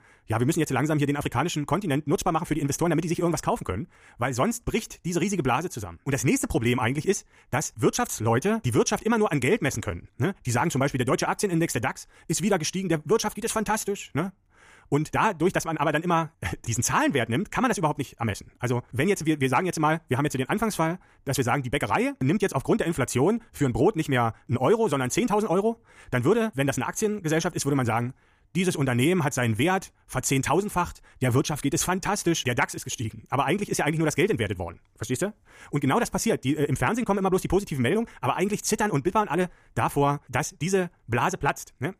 ja, wir müssen jetzt langsam hier den afrikanischen Kontinent nutzbar machen für die Investoren, damit die sich irgendwas kaufen können, weil sonst bricht diese riesige Blase zusammen. Und das nächste Problem eigentlich ist, dass Wirtschaftsleute die Wirtschaft immer nur an Geld messen können. Ne? Die sagen zum Beispiel, der deutsche Aktienindex, der DAX, ist wieder gestiegen, der Wirtschaft geht es fantastisch. Ne? Und dadurch, dass man aber dann immer diesen Zahlenwert nimmt, kann man das überhaupt nicht ermessen. Also wenn jetzt, wir, wir sagen jetzt mal, wir haben jetzt hier den Anfangsfall, dass wir sagen, die Bäckerei nimmt jetzt aufgrund der Inflation für ein Brot nicht mehr einen Euro, sondern 10.000 Euro, dann würde, wenn das eine Aktiengesellschaft ist, würde man sagen, dieses Unternehmen hat seinen Wert verzehntausendfacht, der Wirtschaft geht es fantastisch, der Dax ist gestiegen. Aber eigentlich ist ja eigentlich nur das Geld entwertet worden, verstehst du? Und genau das passiert. Die, äh, Im Fernsehen kommen immer bloß die positiven Meldungen, aber eigentlich zittern und bittbaren alle davor, dass diese Blase platzt. Ne?